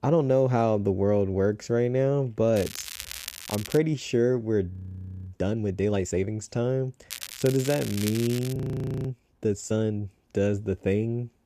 I don't know how the world works right now but I'm pretty sure we're done with daylight savings time. So does that mean the sun does the thing